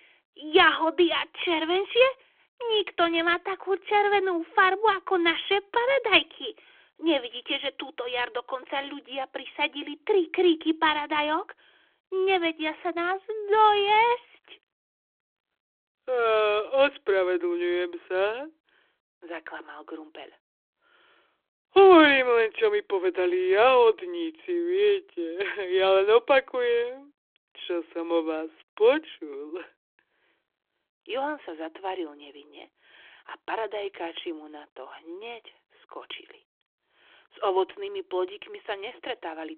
Jahody a červenšie? Nikto nemá takú červenú farbu ako naše paradajky. Nevidíte, že túto jar dokonca ľudia prisadili tri kríky paradajok? Nevedia sa nás dojesť. Uh, ospravedlňujem sa, zaklamal Grumpel. Hovorím len, čo mi povedali jahodníci, viete. Ja len opakujem, čo som o vás počul. Johan sa zatvaril nevinne a paradajkáči mu na to hneď skočili. S ovocnými plodíkmi sa nestretávali